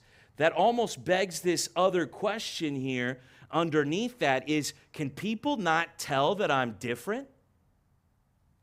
that almost begs this other question here underneath that is can people not tell that I'm different?